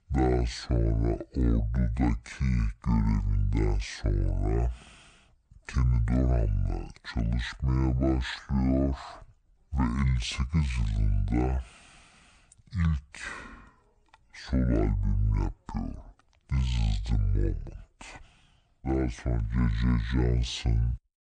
Daha sonra ordudaki görevinden sonra Kenny Dorham'la çalışmaya başlıyor ve 58 yılında ilk solo albümünü yapıyor. This Is The Moment. Daha sonra CC Johnson,